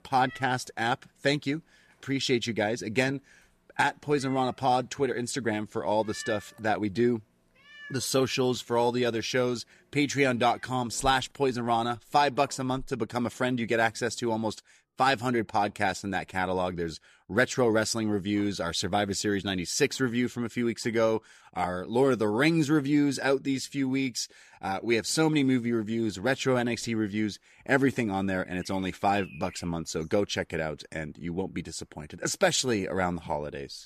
podcast app. Thank you. Appreciate you guys. Again, at Poison Rana Pod, Twitter, Instagram for all the stuff that we do. The socials for all the other shows, patreon.com slash poison rana, five bucks a month to become a friend. You get access to almost 500 podcasts in that catalog. There's retro wrestling reviews, our Survivor Series 96 review from a few weeks ago, our Lord of the Rings reviews out these few weeks. Uh We have so many movie reviews, retro NXT reviews, everything on there, and it's only five bucks a month. So go check it out, and you won't be disappointed, especially around the holidays.